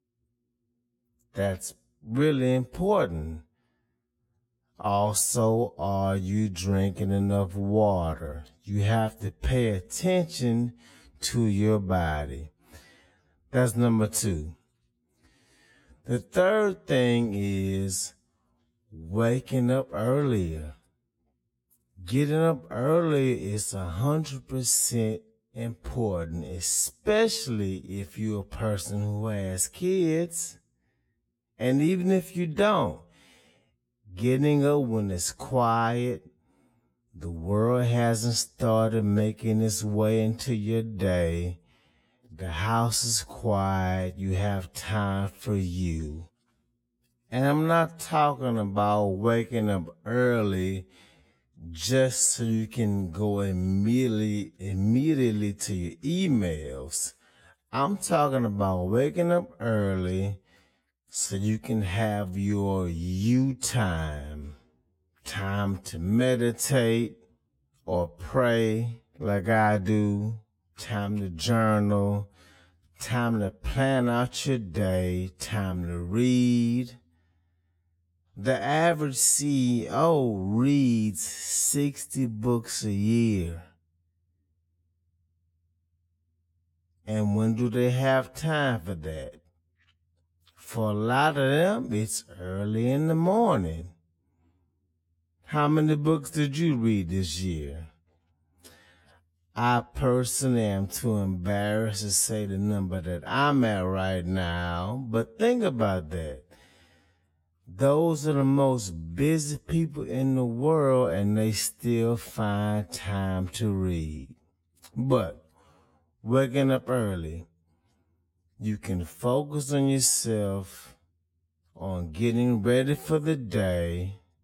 That's really important. Also, are you drinking enough water? You have to pay attention to your body. That's number two. The third thing is waking up earlier. Getting up earlier is 100% important, especially if you're a person who has kids. And even if you don't, getting up when it's quiet, the world hasn't started making its way into your day, the house is quiet, you have time for you. And I'm not talking about waking up early. Just so you can go immediately immediately to your emails. I'm talking about waking up early so you can have your you time. Time to meditate or pray like I do, time to journal, time to plan out your day, time to read. The average CEO reads sixty books a year. And when do they have time for that? For a lot of them, it's early in the morning. How many books did you read this year? I personally am too embarrassed to say the number that I'm at right now, but think about that. Those are the most busy people in the world, and they still find time to read. But waking up early, you can focus on yourself, on getting ready for the day,